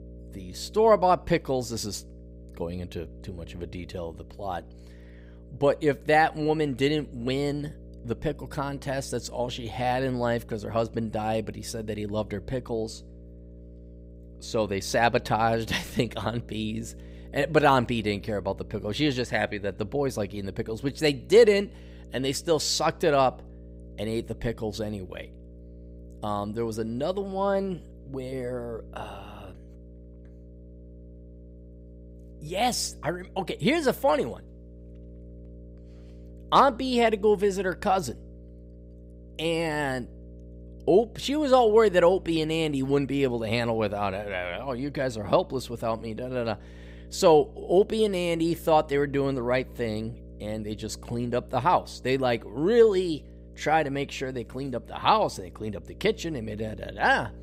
the store bought pickles this is going into too much of a detail of the plot but if that woman didn't win the pickle contest that's all she had in life cuz her husband died but he said that he loved her pickles so they sabotaged i think on peas but Aunt B didn't care about the pickles. She was just happy that the boys like eating the pickles, which they didn't, and they still sucked it up and ate the pickles anyway. Um, there was another one where, uh... yes, I remember. Okay, here's a funny one. Aunt B had to go visit her cousin, and oh She was all worried that Opie and Andy wouldn't be able to handle without it. Oh, you guys are helpless without me. Da da da. So Opie and Andy thought they were doing the right thing, and they just cleaned up the house. They like really try to make sure they cleaned up the house, and they cleaned up the kitchen, and made a da